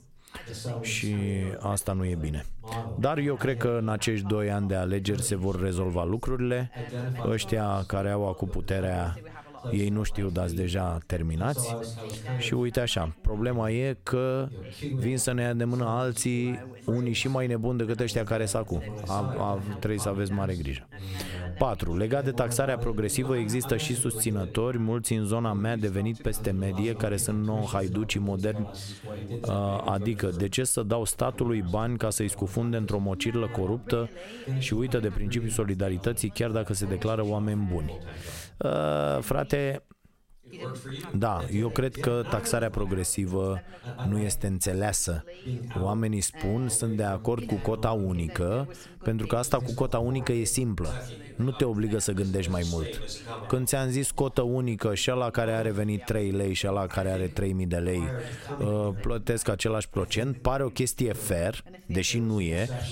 și asta nu e bine. Dar eu cred că în acești doi ani de alegeri se vor rezolva lucrurile. Ăștia care au acum puterea, ei nu știu, dar sunt deja terminați. Și uite așa, problema e că vin să ne ia de mână alții unii și mai nebuni decât ăștia care s acum, Trebuie să aveți mare grijă. 4. Legat de taxarea progresivă, există și susținători, mulți în zona mea devenit peste medie, care sunt nou haiducii moderni, uh, adică de ce să dau statului bani ca să-i scufunde într-o mocirlă coruptă și uită de principiul solidarității chiar dacă se declară oameni buni. Uh, frate, da, eu cred că taxarea progresivă nu este înțeleasă. Oamenii spun sunt de acord cu cota unică, pentru că asta cu cota unică e simplă nu te obligă să gândești mai mult. Când ți-am zis cotă unică și ala care are venit 3 lei și ala care are 3000 de lei uh, plătesc același procent, pare o chestie fair, deși nu e,